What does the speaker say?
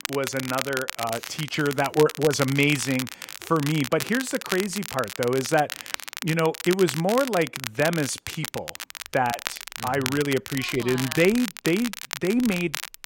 was another uh, teacher that were, was amazing for me but here's the crazy part though is that you know it was more like them as people that mm-hmm. i really appreciated oh, yeah. and they they they made